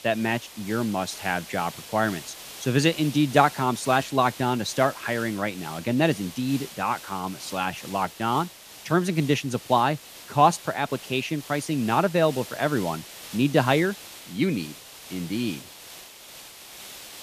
that match your must have job requirements. So visit Indeed.com slash lockdown to start hiring right now. Again, that is Indeed.com slash lockdown. Terms and conditions apply. Cost per application pricing not available for everyone. Need to hire? You need Indeed.